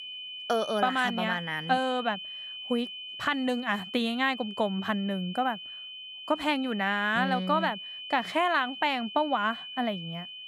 เออเออประมาณประมาณนั้นเออแบบหุยพันหนึ่งอะตีง่ายๆกลมๆพันหนึ่งก็แบบก็แพงอยู่นะแล้วก็แบบกะแค่ล้างแปรงเป้าวะอะไรอย่างเงี้ย